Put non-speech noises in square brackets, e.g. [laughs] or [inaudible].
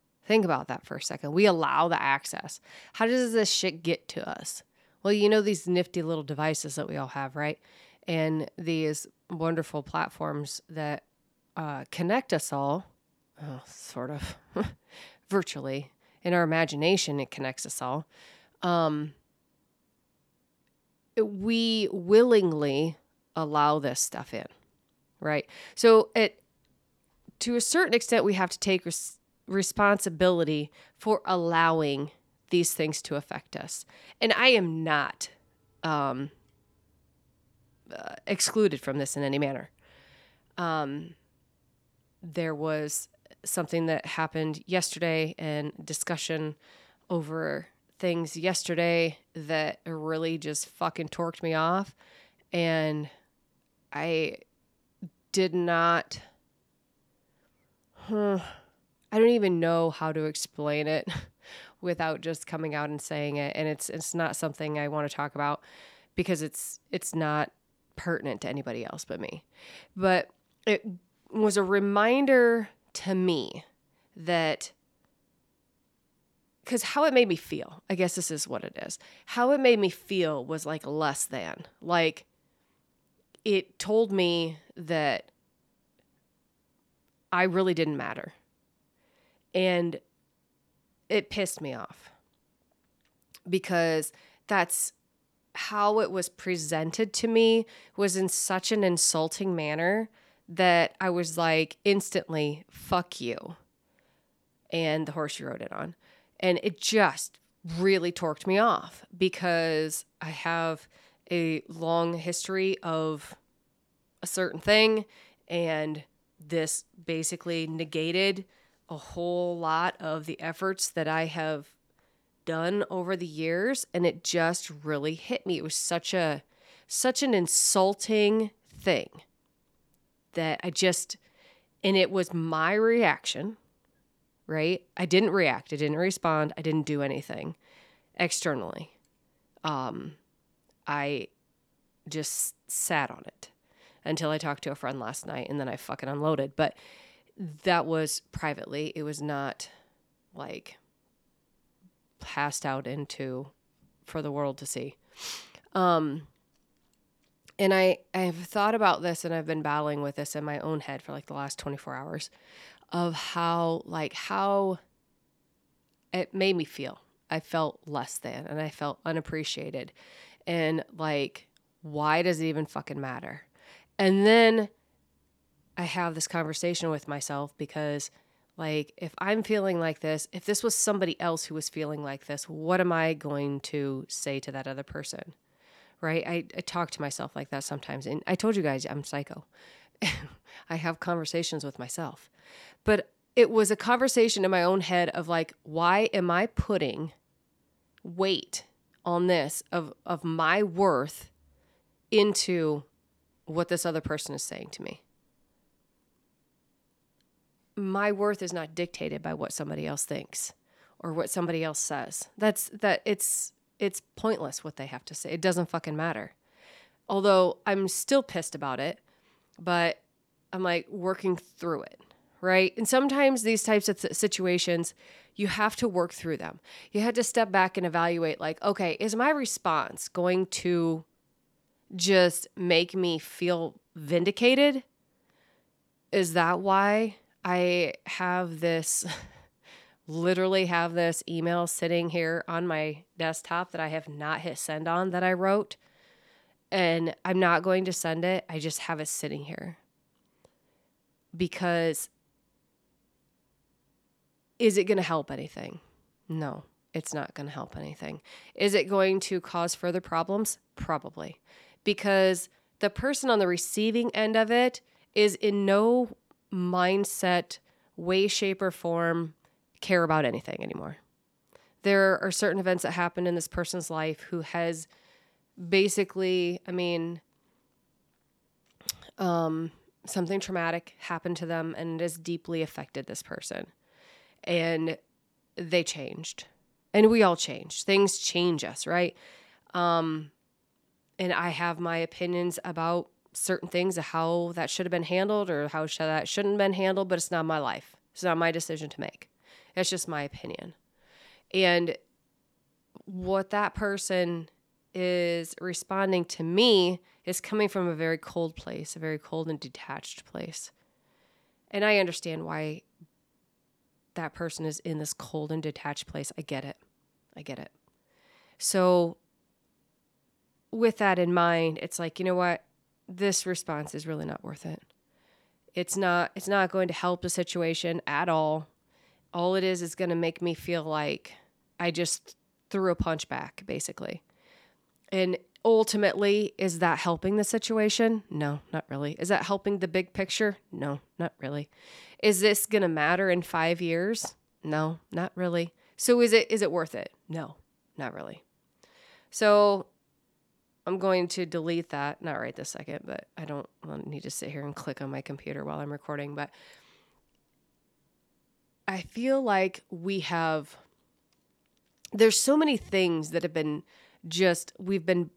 think about that for a second we allow the access how does this shit get to us well you know these nifty little devices that we all have right and these wonderful platforms that uh, connect us all oh, sort of [laughs] virtually in our imagination it connects us all um, we willingly allow this stuff in right so it to a certain extent we have to take res- Responsibility for allowing these things to affect us, and I am not um uh, excluded from this in any manner. Um, there was something that happened yesterday, and discussion over things yesterday that really just fucking torqued me off, and I did not. Huh, I don't even know how to explain it without just coming out and saying it and it's it's not something I want to talk about because it's it's not pertinent to anybody else but me. But it was a reminder to me that cuz how it made me feel, I guess this is what it is. How it made me feel was like less than. Like it told me that I really didn't matter. And it pissed me off because that's how it was presented to me was in such an insulting manner that I was like, instantly, fuck you. And the horse you rode it on. And it just really torqued me off because I have a long history of a certain thing and this basically negated a whole lot of the efforts that i have done over the years and it just really hit me it was such a such an insulting thing that i just and it was my reaction right i didn't react i didn't respond i didn't do anything externally um i just sat on it until i talked to a friend last night and then i fucking unloaded but that was privately. It was not like passed out into for the world to see. Um, and I, I've thought about this, and I've been battling with this in my own head for like the last twenty four hours of how, like, how it made me feel. I felt less than, and I felt unappreciated, and like, why does it even fucking matter? And then. I have this conversation with myself because like if I'm feeling like this, if this was somebody else who was feeling like this, what am I going to say to that other person? Right. I, I talk to myself like that sometimes. And I told you guys I'm psycho. [laughs] I have conversations with myself. But it was a conversation in my own head of like, why am I putting weight on this of of my worth into what this other person is saying to me? my worth is not dictated by what somebody else thinks or what somebody else says that's that it's it's pointless what they have to say it doesn't fucking matter although i'm still pissed about it but i'm like working through it right and sometimes these types of situations you have to work through them you had to step back and evaluate like okay is my response going to just make me feel vindicated is that why I have this literally have this email sitting here on my desktop that I have not hit send on that I wrote and I'm not going to send it. I just have it sitting here. Because is it going to help anything? No, it's not going to help anything. Is it going to cause further problems? Probably. Because the person on the receiving end of it is in no mindset way shape or form care about anything anymore there are certain events that happened in this person's life who has basically i mean um, something traumatic happened to them and it has deeply affected this person and they changed and we all change things change us right um and i have my opinions about Certain things of how that should have been handled or how should that shouldn't have been handled, but it's not my life. It's not my decision to make. It's just my opinion. And what that person is responding to me is coming from a very cold place, a very cold and detached place. And I understand why that person is in this cold and detached place. I get it. I get it. So, with that in mind, it's like, you know what? this response is really not worth it. It's not it's not going to help the situation at all. All it is is going to make me feel like I just threw a punch back basically. And ultimately is that helping the situation? No, not really. Is that helping the big picture? No, not really. Is this going to matter in 5 years? No, not really. So is it is it worth it? No, not really. So I'm going to delete that, not right this second, but I don't well, I need to sit here and click on my computer while I'm recording. But I feel like we have, there's so many things that have been just, we've been